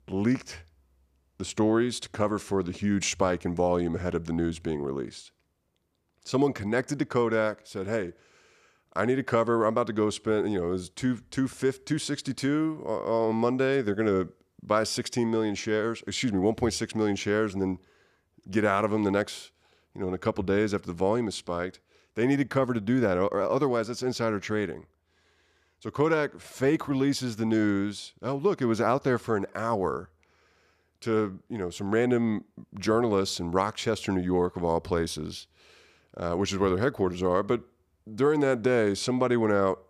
leaked the stories to cover for the huge spike in volume ahead of the news being released. Someone connected to Kodak, said, Hey, I need a cover. I'm about to go spend, you know, it was two, two fifth, 262 on Monday. They're gonna buy 16 million shares, excuse me, 1.6 million shares, and then get out of them the next, you know, in a couple of days after the volume has spiked. They need a cover to do that. Or otherwise, that's insider trading. So Kodak fake releases the news. Oh, look, it was out there for an hour to, you know, some random journalists in Rochester, New York, of all places. Uh, which is where their headquarters are, but during that day, somebody went out